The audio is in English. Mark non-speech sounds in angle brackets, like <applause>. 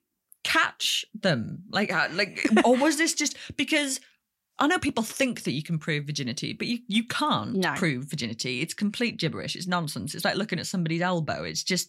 catch them like <laughs> like or was this just because I know people think that you can prove virginity but you, you can't no. prove virginity it's complete gibberish it's nonsense it's like looking at somebody's elbow it's just